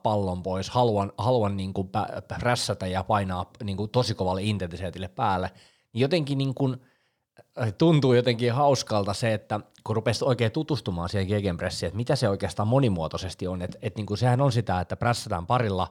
pallon pois, haluan, haluan niin kuin pä- rässätä ja painaa niin kuin tosi kovalle intensiteetille päälle. Jotenkin niin kun, tuntuu jotenkin hauskalta se, että kun rupesi oikein tutustumaan siihen Gegenpresssiin, että mitä se oikeastaan monimuotoisesti on, että et niin sehän on sitä, että pressataan parilla